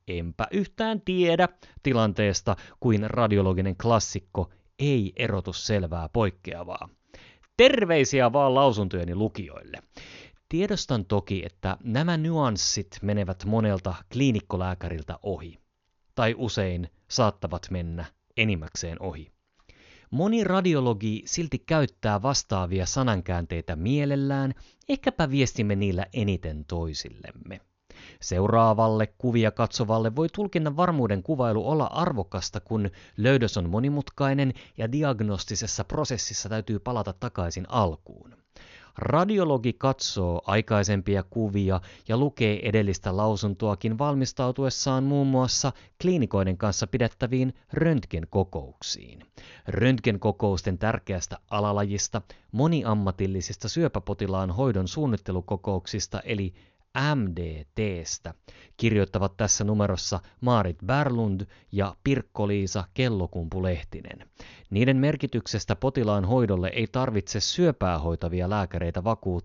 enpä yhtään tiedä, tilanteesta kuin radiologinen klassikko ei erotu selvää poikkeavaa. Terveisiä vaan lausuntojeni lukijoille. Tiedostan toki, että nämä nyanssit menevät monelta kliinikkolääkäriltä ohi, tai usein saattavat mennä enimmäkseen ohi. Moni radiologi silti käyttää vastaavia sanankäänteitä mielellään, ehkäpä viestimme niillä eniten toisillemme. Seuraavalle kuvia katsovalle voi tulkinnan varmuuden kuvailu olla arvokasta, kun löydös on monimutkainen ja diagnostisessa prosessissa täytyy palata takaisin alkuun. Radiologi katsoo aikaisempia kuvia ja lukee edellistä lausuntoakin valmistautuessaan muun muassa kliinikoiden kanssa pidettäviin röntgenkokouksiin. Röntgenkokousten tärkeästä alalajista, moniammatillisista syöpäpotilaan hoidon suunnittelukokouksista eli MDTstä, kirjoittavat tässä numerossa Maarit Berlund ja Pirkko-Liisa Kellokumpu-Lehtinen. Niiden merkityksestä potilaan hoidolle ei tarvitse syöpää hoitavia lääkäreitä